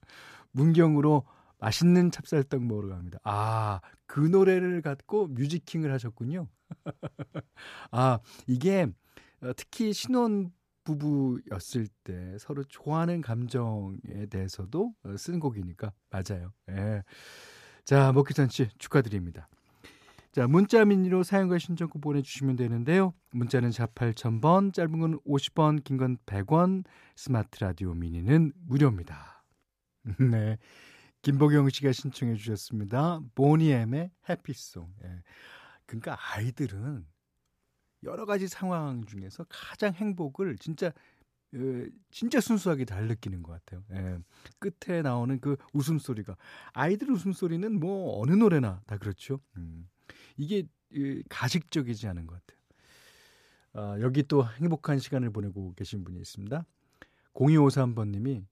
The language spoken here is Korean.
문경으로 맛있는 찹쌀떡 먹으러 갑니다. 아, 그 노래를 갖고 뮤직킹을 하셨군요. 아, 이게 특히 신혼 부부였을 때 서로 좋아하는 감정에 대해서도 쓴 곡이니까 맞아요 예. 자, 먹기찬 씨 축하드립니다 자 문자 미니로 사연과 신청권 보내주시면 되는데요 문자는 48,000번 짧은 건5 0원긴건 100원 스마트 라디오 미니는 무료입니다 네. 김보경 씨가 신청해 주셨습니다 보니엠의 해피송 예. 그러니까 아이들은 여러 가지 상황 중에서 가장 행복을 진짜, 진짜 순수하게 잘 느끼는 것 같아요. 끝에 나오는 그 웃음소리가. 아이들 웃음소리는 뭐 어느 노래나 다 그렇죠. 이게 가식적이지 않은 것 같아요. 여기 또 행복한 시간을 보내고 계신 분이 있습니다. 0253번님이